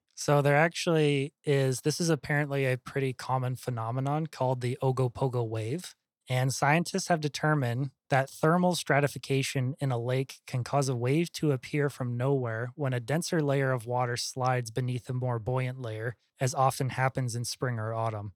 So there actually is this is apparently a pretty common phenomenon called the Ogopogo wave and scientists have determined that thermal stratification in a lake can cause a wave to appear from nowhere when a denser layer of water slides beneath a more buoyant layer as often happens in spring or autumn.